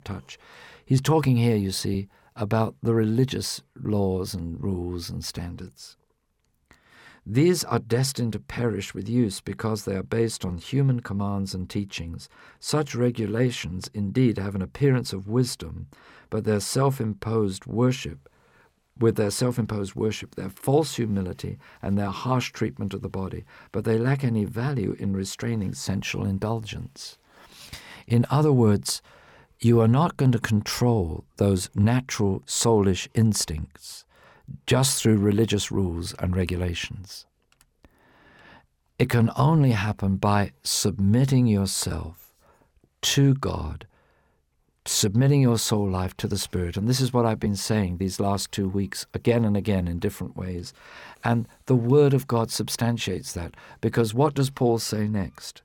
touch. He's talking here, you see, about the religious laws and rules and standards. These are destined to perish with use because they are based on human commands and teachings. Such regulations indeed have an appearance of wisdom, but their self-imposed worship with their self-imposed worship, their false humility and their harsh treatment of the body, but they lack any value in restraining sensual indulgence. In other words, you are not going to control those natural, soulish instincts. Just through religious rules and regulations. It can only happen by submitting yourself to God, submitting your soul life to the Spirit. And this is what I've been saying these last two weeks again and again in different ways. And the Word of God substantiates that. Because what does Paul say next?